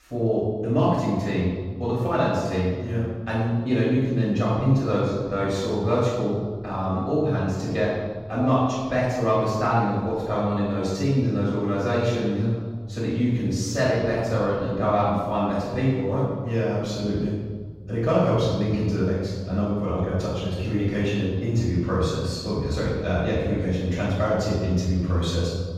for the marketing team or the finance team, yeah, and you know you can then jump into those those sort of vertical um, all hands to get a much better understanding of what's going on in those teams and those organizations yeah. so that you can sell it better and, and go out and find better people right yeah absolutely and it kind of helps it link into the next another point i was going to touch on is communication and interview process or, yeah. sorry uh, yeah communication and transparency and interview process